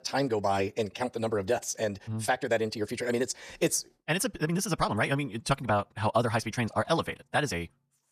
time go by and count the number of deaths and mm. factor that into your future i mean it's it's and it's a i mean this is a problem right I mean you're talking about how other high-speed trains are elevated that is a